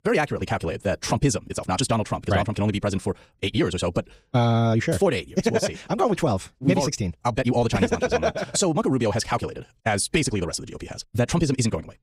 very accurately calculated that Trumpism itself, not just Donald Trump, because right. Donald Trump can only be president for eight years or so. But uh, you sure? Four to eight years. We'll see. I'm going with twelve. Maybe We've sixteen. Already, I'll bet you all the Chinese lunches on that. So Marco Rubio has calculated as basically the rest of the GOP has that trumpism isn't going away